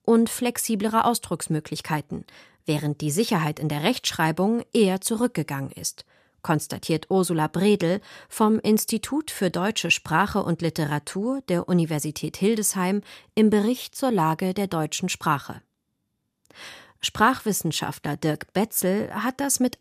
und flexiblere Ausdrucksmöglichkeiten, während die Sicherheit in der Rechtschreibung eher zurückgegangen ist, konstatiert Ursula Bredel vom Institut für Deutsche Sprache und Literatur der Universität Hildesheim im Bericht zur Lage der deutschen Sprache. Sprachwissenschaftler Dirk Betzel hat das mit